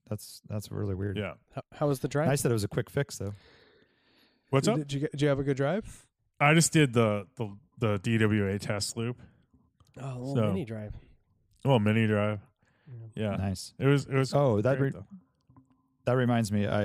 that's that's really weird yeah how, how was the drive i said it was a quick fix though what's did, up did you did you have a good drive i just did the the the dwa test loop oh a little so. mini drive oh well, mini drive yeah. yeah nice it was it was oh great that re- that reminds me